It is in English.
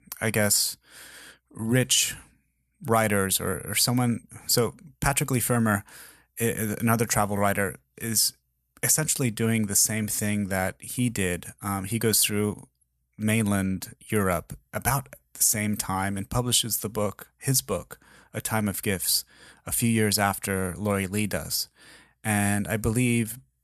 I guess, rich writers or, or someone, so Patrick Lee Fermer, another travel writer is essentially doing the same thing that he did. Um, he goes through, mainland Europe about the same time and publishes the book his book a time of gifts a few years after laurie Lee does and I believe